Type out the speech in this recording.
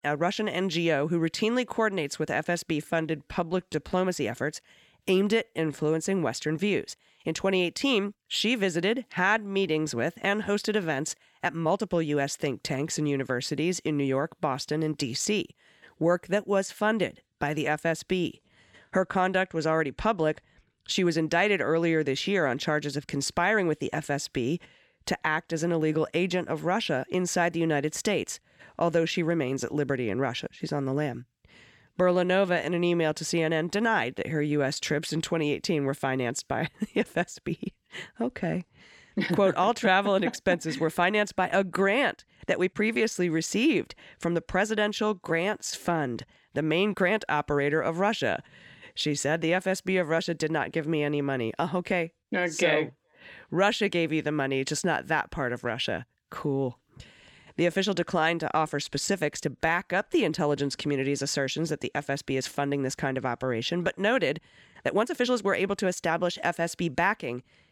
a Russian NGO who routinely coordinates with FSB funded public diplomacy efforts aimed at influencing Western views. In 2018, she visited, had meetings with, and hosted events at multiple U.S. think tanks and universities in New York, Boston, and D.C., work that was funded by the FSB. Her conduct was already public. She was indicted earlier this year on charges of conspiring with the FSB to act as an illegal agent of Russia inside the United States, although she remains at liberty in Russia. She's on the lam. Berlinova, in an email to CNN, denied that her U.S. trips in 2018 were financed by the FSB. Okay. Quote All travel and expenses were financed by a grant that we previously received from the Presidential Grants Fund, the main grant operator of Russia. She said, the FSB of Russia did not give me any money. Oh, uh, okay. Okay. So, Russia gave you the money, just not that part of Russia. Cool. The official declined to offer specifics to back up the intelligence community's assertions that the FSB is funding this kind of operation, but noted that once officials were able to establish FSB backing,